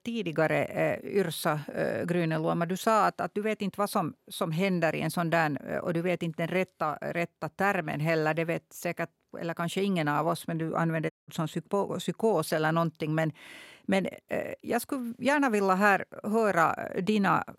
tidigare, eh, Yrsa eh, Gruneluoma. Du sa att, att du vet inte vad som, som händer i en sån där... Eh, och Du vet inte den rätta, rätta termen heller. Det vet säkert eller kanske ingen av oss, men du använde ord som psykos. eller någonting. Men, men eh, jag skulle gärna vilja här höra